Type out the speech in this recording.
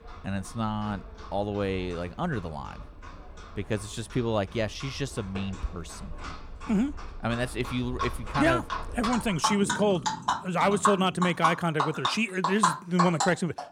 and it's not all the way like under the line, because it's just people like yeah, she's just a mean person. Hmm. I mean, that's if you if you kind yeah. of everyone thinks she was cold. I was told not to make eye contact with her. She this is the one that corrects me.